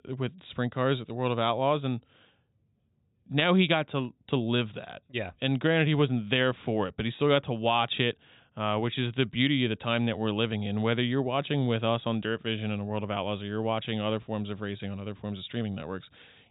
with sprint cars at the world of outlaws. And now he got to, to live that. Yeah. And granted he wasn't there for it, but he still got to watch it, uh, which is the beauty of the time that we're living in, whether you're watching with us on dirt vision and the world of outlaws, or you're watching other forms of racing on other forms of streaming networks,